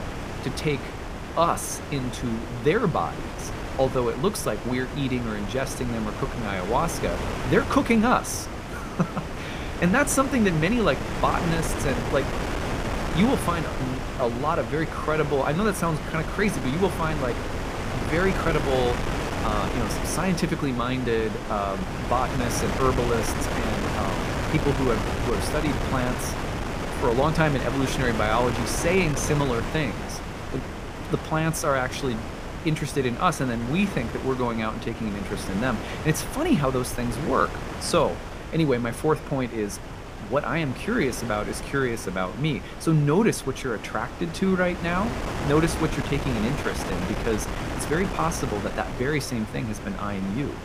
to take us into their bodies although it looks like we're eating or ingesting them or cooking ayahuasca they're cooking us and that's something that many like botanists and like you will find a lot of very credible i know that sounds kind of crazy but you will find like very credible uh you know scientifically minded uh botanists and herbalists and um people who have who have studied plants for a long time in evolutionary biology saying similar things but the plants are actually interested in us and then we think that we're going out and taking an interest in them. And it's funny how those things work. So anyway, my fourth point is what I am curious about is curious about me. So notice what you're attracted to right now. Notice what you're taking an interest in because it's very possible that that very same thing has been eyeing you.